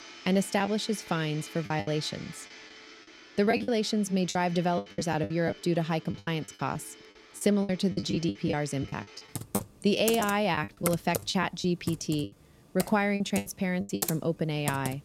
and establishes fines for violations. The regulations may drive developers out of Europe due to high compliance costs, similar to the GDPR's impact. The AI Act will affect ChatGPT, requiring transparency from OpenAI.